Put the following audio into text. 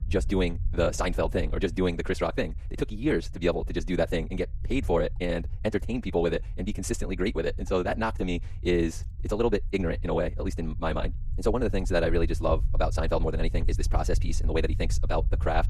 just doing the seinfeld thing or just doing the chris rock thing they took years to be able to just do that thing and get paid for it and entertain people with it and be consistently great with it and so that knock to me is it's a little bit ignorant in a way at least in my mind and so, one of the things that I really just love about Seinfeld more than anything is this process piece and the way that he thinks about the craft.